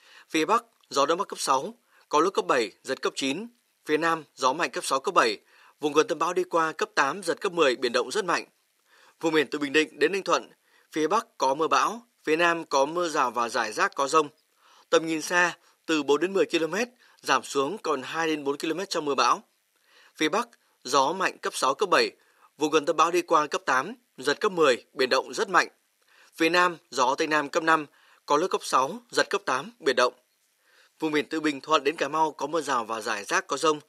Phía Bắc, gió đông bắc cấp 6, có lúc cấp 7, giật cấp 9, phía Nam, gió mạnh cấp 6, cấp 7, vùng gần tâm bão đi qua cấp 8, giật cấp 10, biển động rất mạnh vùng biển từ Bình Định đến Ninh Thuận phía Bắc có mưa bão phía Nam có mưa rào và rải rác có rông tầm nhìn xa từ 4 đến 10 km giảm xuống còn 2 đến 4 km trong mưa bão phía Bắc gió mạnh cấp 6 cấp 7 vùng gần tâm bão đi qua cấp 8 giật cấp 10 biển động rất mạnh phía Nam gió tây nam cấp 5 có lớp cấp 6 giật cấp 8 biển động vùng biển từ Bình Thuận đến Cà Mau có mưa rào và rải rác có rông